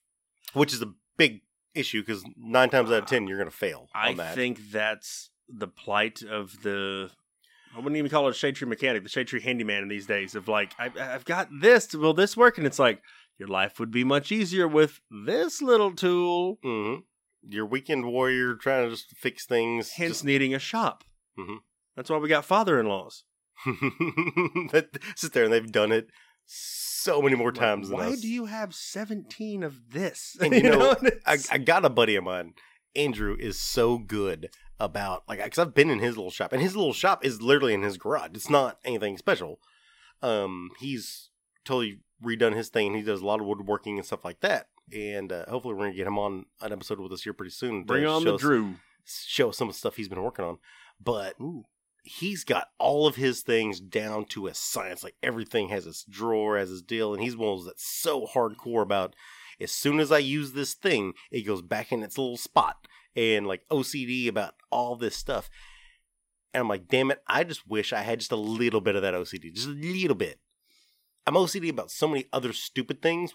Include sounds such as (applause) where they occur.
Which is a big issue because nine times out of ten uh, you're gonna fail. I on that. think that's the plight of the I wouldn't even call it a shade tree mechanic. The shade tree handyman in these days of like, I've, I've got this. Will this work? And it's like your life would be much easier with this little tool. Mm-hmm. Your weekend warrior trying to just fix things. Hence just- needing a shop. Mm-hmm. That's why we got father in laws (laughs) that sit there and they've done it so many more like, times. Why than Why us. do you have seventeen of this? And you, you know, know what I, I got a buddy of mine. Andrew is so good about, like, because I've been in his little shop, and his little shop is literally in his garage. It's not anything special. Um He's totally redone his thing. He does a lot of woodworking and stuff like that. And uh, hopefully, we're going to get him on an episode with us here pretty soon. Bring on the us, Drew. Show some of the stuff he's been working on. But Ooh. he's got all of his things down to a science. Like, everything has its drawer, as his deal. And he's one of those that's so hardcore about. As soon as I use this thing, it goes back in its little spot and like OCD about all this stuff. And I'm like, damn it, I just wish I had just a little bit of that OCD. Just a little bit. I'm OCD about so many other stupid things.